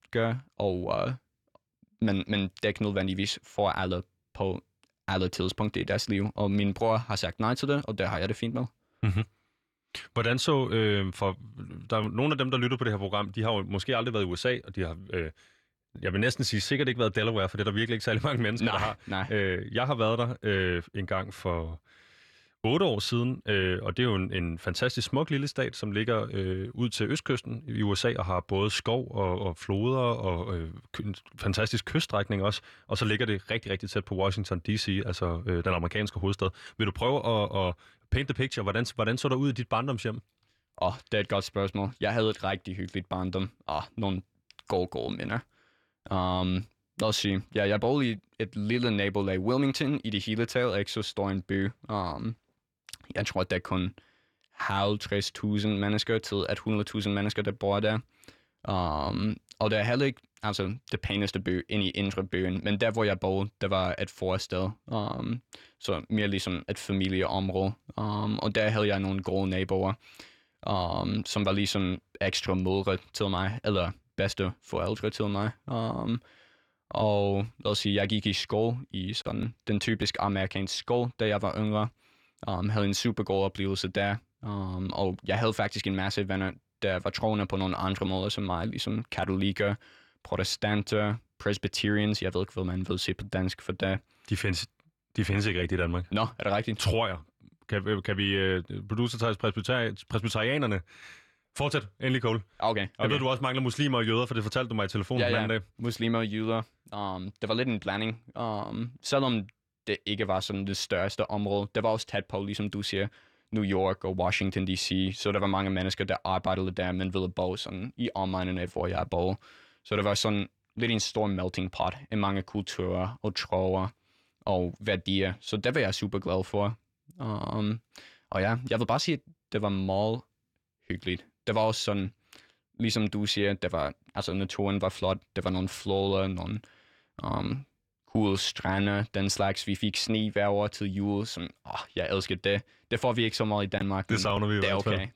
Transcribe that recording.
og, uh, men, men, det er ikke nødvendigvis for alle på alle tidspunkter i deres liv. Og min bror har sagt nej til det, og der har jeg det fint med. Hvordan mm-hmm. så, uh, for der er nogle af dem, der lytter på det her program, de har jo måske aldrig været i USA, og de har... Uh, jeg vil næsten sige, sikkert ikke været i Delaware, for det er der virkelig ikke særlig mange mennesker, nej, der har. Nej. Uh, jeg har været der uh, en gang for Otte år siden, øh, og det er jo en, en fantastisk smuk lille stat, som ligger øh, ud til Østkysten i USA, og har både skov og, og floder og øh, en fantastisk kyststrækning også. Og så ligger det rigtig, rigtig tæt på Washington D.C., altså øh, den amerikanske hovedstad. Vil du prøve at, at paint the picture? Hvordan hvordan så der ud i dit barndomshjem? Åh, oh, det er et godt spørgsmål. Jeg havde et rigtig hyggeligt barndom. Åh, oh, nogle gode, gode minder. Um, Lad os yeah, Jeg boede i et lille nabolag i Wilmington i det hele taget. Ikke så stor en by, um jeg tror, at der er kun 50.000 mennesker til 100.000 mennesker, der bor der. Um, og der er heller ikke altså, det pæneste by ind i indre byen, men der, hvor jeg boede, der var et forested. Um, så mere ligesom et familieområde. Um, og der havde jeg nogle gode naboer, um, som var ligesom ekstra modre til mig, eller bedste forældre til mig. Um, og lad os sige, jeg gik i skole, i sådan den typiske amerikanske skole, da jeg var yngre. Jeg um, havde en super god oplevelse der. Um, og jeg havde faktisk en masse venner, der var troende på nogle andre måder som mig, ligesom katoliker, protestanter, presbyterians, jeg ved ikke, hvad man vil sige på dansk for der. De findes, de findes, ikke rigtigt i Danmark. Nå, er det rigtigt? Tror jeg. Kan, kan vi uh, presbyterianerne? Fortsæt, endelig kold. Okay, okay, Jeg ved, du også mangler muslimer og jøder, for det fortalte du mig i telefonen. Ja, den anden ja. Dag. Muslimer og jøder. Um, det var lidt en blanding. Um, selvom det ikke var sådan det største område. Det var også tæt på, ligesom du siger, New York og Washington D.C., så der var mange mennesker, der arbejdede der, men ville bo sådan i omegnene, hvor jeg bo. Så der var sådan lidt en stor melting pot af mange kulturer og troer og værdier. Så det var jeg super glad for. Um, og ja, jeg vil bare sige, det var meget hyggeligt. Det var også sådan, ligesom du siger, det var, altså naturen var flot, det var nogle flåler, nogle um, stræner, den slags, vi fik sne hver til jul, som, åh, jeg elsker det. Det får vi ikke så meget i Danmark. Det savner vi jo. Det er veldig. okay,